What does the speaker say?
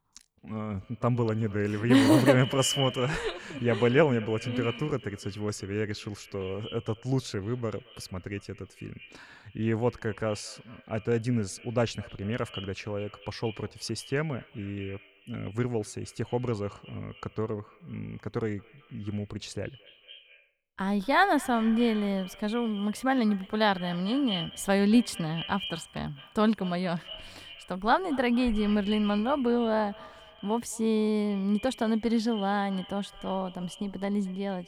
там было не во время просмотра. я болел, у меня была температура 38, и я решил, что это лучший выбор — посмотреть этот фильм. И вот как раз это один из удачных примеров, когда человек пошел против системы и вырвался из тех образов, которых, которые ему причисляли. А я на самом деле скажу максимально непопулярное мнение, свое личное, авторское, только мое, что в главной трагедией Мерлин Монро было вовсе не то, что она пережила, не то, что там с ней пытались